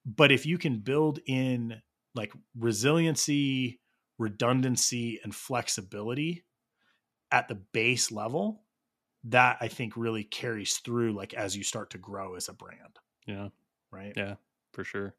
but if you can build in like resiliency redundancy and flexibility at the base level that i think really carries through like as you start to grow as a brand yeah right yeah for sure,